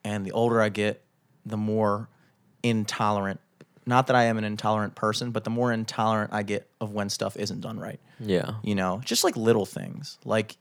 and the older i get the more intolerant not that i am an intolerant person but the more intolerant i get of when stuff isn't done right yeah you know just like little things like